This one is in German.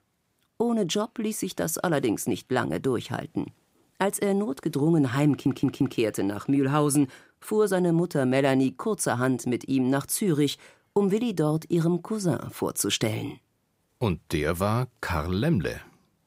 Ohne Job ließ sich das allerdings nicht lange durchhalten. Als er notgedrungen heimkehrte nach Mühlhausen, fuhr seine Mutter Melanie kurzerhand mit ihm nach Zürich, um Willi dort ihrem Cousin vorzustellen. Und der war Karl Lemle,